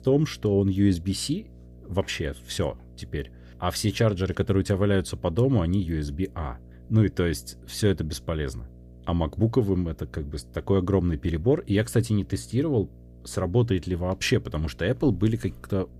том, что он USB-C вообще, все теперь а все чарджеры, которые у тебя валяются по дому, они USB-A. Ну и то есть все это бесполезно. А макбуковым это как бы такой огромный перебор. И я, кстати, не тестировал, сработает ли вообще, потому что Apple были как-то